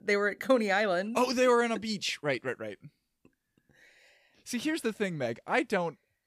They were at Coney Island. Oh, they were on a beach. right, right, right. See here's the thing, Meg. I don't